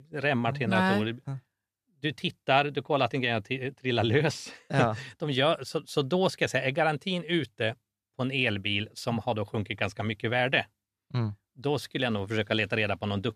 remmar till en du, du tittar, du kollar att en grej är trillar lös. Ja. De gör, så, så då ska jag säga, är garantin ute på en elbil som har då sjunkit ganska mycket värde, mm. då skulle jag nog försöka leta reda på någon